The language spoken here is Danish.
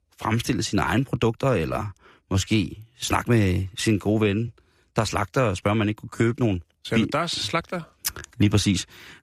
fremstille sine egne produkter, eller måske snakke med sin gode ven, der er slagter, og spørger, om man ikke kunne købe nogen... Selv er der slagter? Lige præcis.